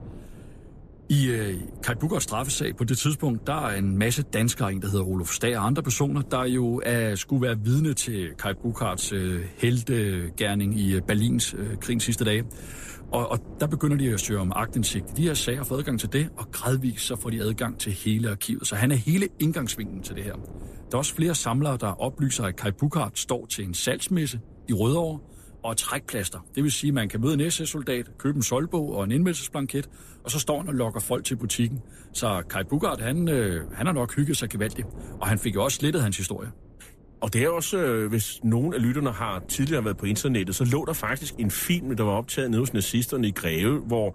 I øh, Kai straffesag på det tidspunkt, der er en masse danskere, en der hedder Olof Stager og andre personer, der jo er, skulle være vidne til Kai Bucharts øh, heldegærning i øh, Berlins øh, krig sidste dage. Og, og der begynder de at søge om agtindsigt. De her sager får adgang til det, og gradvist så får de adgang til hele arkivet. Så han er hele indgangsvingen til det her. Der er også flere samlere, der oplyser, at Kai Bukert står til en salgsmesse i Rødovre, og trækplaster. Det vil sige, at man kan møde en SS-soldat, købe en solbog og en indmeldelsesblanket, og så står han og lokker folk til butikken. Så Kai Bukart han har nok hygget sig gevaldigt, Og han fik jo også slettet hans historie. Og det er også, hvis nogen af lytterne har tidligere været på internettet, så lå der faktisk en film, der var optaget nede hos nazisterne i Greve, hvor,